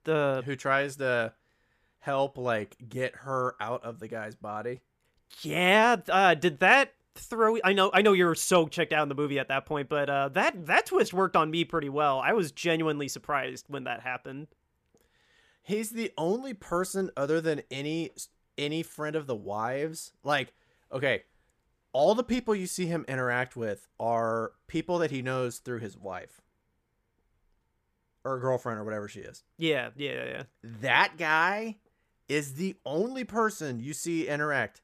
the, who tries to help like get her out of the guy's body. Yeah. Uh, did that throw, I know, I know you're so checked out in the movie at that point, but, uh, that, that twist worked on me pretty well. I was genuinely surprised when that happened. He's the only person other than any, any friend of the wives. Like, Okay, all the people you see him interact with are people that he knows through his wife or girlfriend or whatever she is. Yeah, yeah, yeah. That guy is the only person you see interact